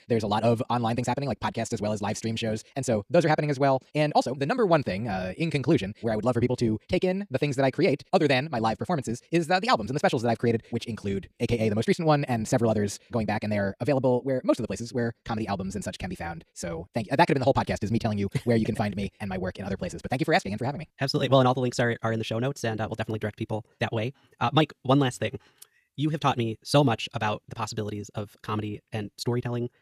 there's a lot of online things happening like podcasts as well as live stream shows and so those are happening as well and also the number one thing uh, in conclusion where i would love for people to take in the things that i create other than my live Performances is the the albums and the specials that I've created, which include, aka, the most recent one and several others going back. And they are available where most of the places where comedy albums and such can be found. So, thank you. Uh, that could have been the whole podcast is me telling you where you can find me and my work in other places. But thank you for asking and for having me. Absolutely. Well, and all the links are are in the show notes, and uh, we'll definitely direct people that way. Uh, Mike, one last thing. You have taught me so much about the possibilities of comedy and storytelling.